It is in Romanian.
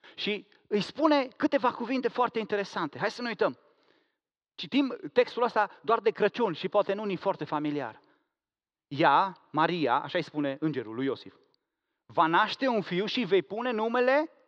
Și îi spune câteva cuvinte foarte interesante. Hai să nu uităm. Citim textul ăsta doar de Crăciun și poate nu uni foarte familiar. Ia Maria, așa îi spune îngerul lui Iosif, va naște un fiu și vei pune numele